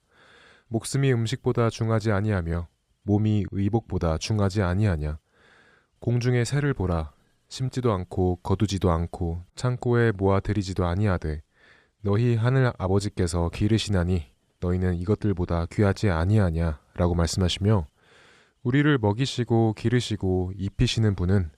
목숨이 음식보다 중하지 아니하며 몸이 의복보다 중하지 아니하냐 공중의 새를 보라 심지도 않고 거두지도 않고 창고에 모아들이지도 아니하되 너희 하늘 아버지께서 기르시나니 너희는 이것들보다 귀하지 아니하냐 라고 말씀하시며 우리를 먹이시고 기르시고 입히시는 분은